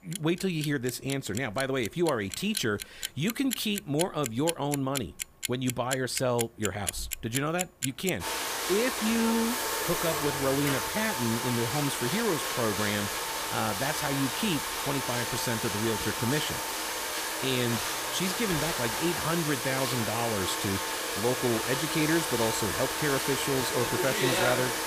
wait till you hear this answer. Now, by the way, if you are a teacher, you can keep more of your own money when you buy or sell your house. Did you know that you can? If you Hook up with Rowena Patton in the Homes for Heroes program. Uh, that's how you keep 25% of the realtor commission. And she's given back like $800,000 to local educators, but also healthcare officials or professionals rather.